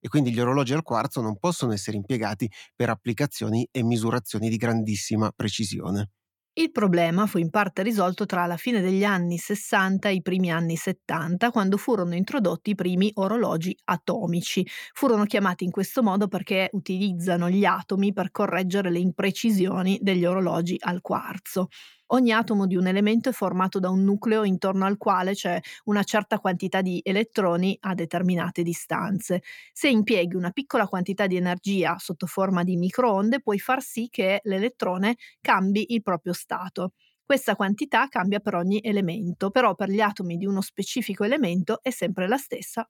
e quindi gli orologi al quarzo non possono essere impiegati per applicazioni e misurazioni di grandissima precisione. Il problema fu in parte risolto tra la fine degli anni sessanta e i primi anni settanta, quando furono introdotti i primi orologi atomici. Furono chiamati in questo modo perché utilizzano gli atomi per correggere le imprecisioni degli orologi al quarzo. Ogni atomo di un elemento è formato da un nucleo intorno al quale c'è una certa quantità di elettroni a determinate distanze. Se impieghi una piccola quantità di energia sotto forma di microonde puoi far sì che l'elettrone cambi il proprio stato. Questa quantità cambia per ogni elemento, però per gli atomi di uno specifico elemento è sempre la stessa